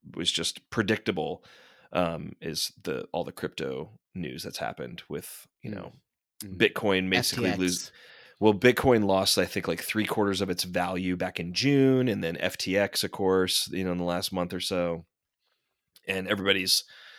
was just predictable um, is the all the crypto news that's happened with you know Bitcoin basically FTX. lose? Well, Bitcoin lost I think like three quarters of its value back in June, and then FTX, of course, you know, in the last month or so, and everybody's